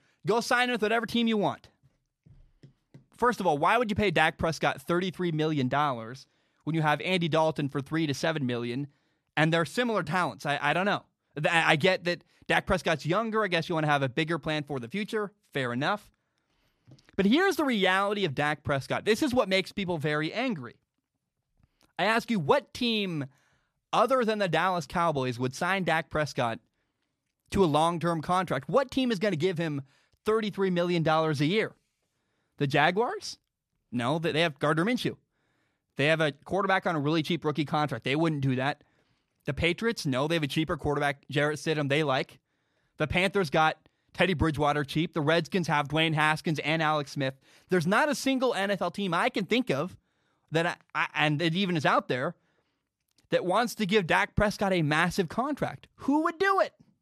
Go sign with whatever team you want. First of all, why would you pay Dak Prescott $33 million? When you have Andy Dalton for three to seven million and they're similar talents. I, I don't know. I get that Dak Prescott's younger. I guess you want to have a bigger plan for the future. Fair enough. But here's the reality of Dak Prescott. This is what makes people very angry. I ask you what team other than the Dallas Cowboys would sign Dak Prescott to a long term contract. What team is going to give him $33 million a year? The Jaguars? No, they have Gardner Minshew. They have a quarterback on a really cheap rookie contract. They wouldn't do that. The Patriots, no, they have a cheaper quarterback, Jarrett Sidham, they like. The Panthers got Teddy Bridgewater cheap. The Redskins have Dwayne Haskins and Alex Smith. There's not a single NFL team I can think of that, I, I, and it even is out there, that wants to give Dak Prescott a massive contract. Who would do it?